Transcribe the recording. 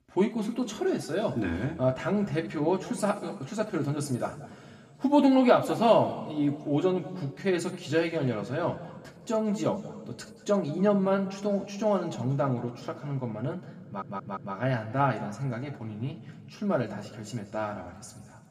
보이콧을 또 철회했어요. 네. 아, 당대표 출사, 출사표를 던졌습니다. 후보 등록에 앞서서 이~ 오전 국회에서 기자회견을 열어서요 특정 지역 또 특정 (2년만) 추종하는 정당으로 추락하는 것만은 막아야 한다 이런 생각에 본인이 출마를 다시 결심했다라고 알겠습니다